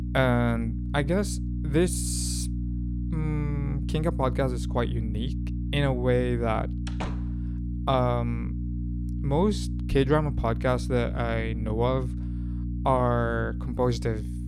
and I guess this um, Kinga podcast is quite unique in a way that um, most K drama podcasts that I know of are composed of